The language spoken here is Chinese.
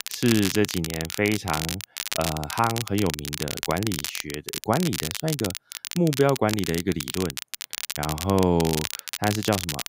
是这几年非常呃夯很有名的管理学的管理的，算一个目标管理的一个理论。然后它是叫什么